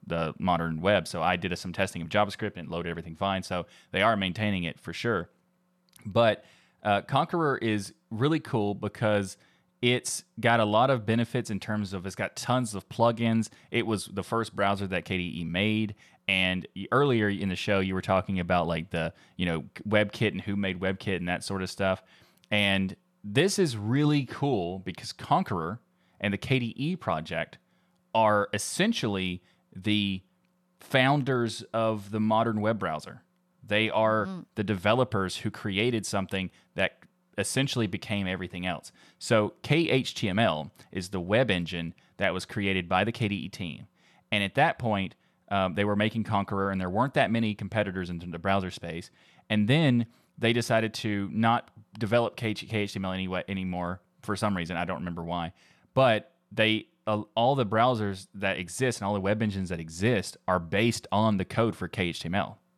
the modern web. So I did a, some testing of JavaScript and loaded everything fine. So they are maintaining it for sure. But uh, Conqueror is really cool because. It's got a lot of benefits in terms of it's got tons of plugins. It was the first browser that KDE made. And earlier in the show, you were talking about like the, you know, WebKit and who made WebKit and that sort of stuff. And this is really cool because Conqueror and the KDE project are essentially the founders of the modern web browser. They are mm. the developers who created something that essentially became everything else so khtml is the web engine that was created by the kde team and at that point um, they were making conqueror and there weren't that many competitors in the browser space and then they decided to not develop khtml anyway anymore for some reason i don't remember why but they uh, all the browsers that exist and all the web engines that exist are based on the code for khtml